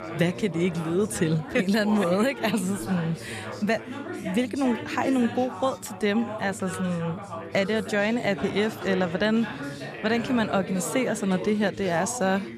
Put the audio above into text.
hvad kan det ikke lede til på en eller anden måde? Ikke? Altså sådan, hvad, hvilke nogle har i nogle gode råd til dem? Altså, sådan, er det at joine APF eller hvordan hvordan kan man organisere sig, når det her det er så